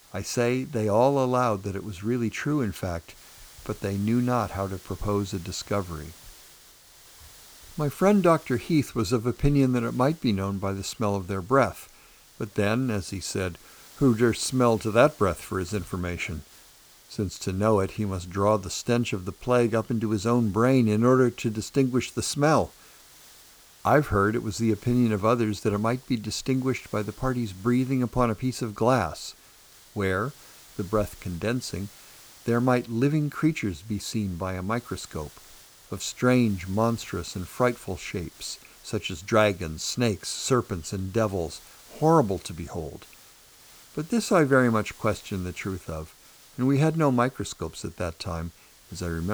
I say, they all allowed that it was really true, in fact. But they knew not how to propose a discovery. My friend Doctor Heath was of opinion that it might be known by the smell of their breath, but then, as he said, who durst smell to that breath for his information, since to know it he must draw the stench of the plague up into his own brain in order to distinguish the smell. I have heard it was the opinion of others that it might be distinguished by the parties breathing upon a piece of glass, where, the breath condensing, there might living creatures be seen by a microscope of strange monstrous and frightful shapes such as dragons snakes serpents and devils horrible to behold but this i very much questioned the truth of and we had no microscopes at that time as i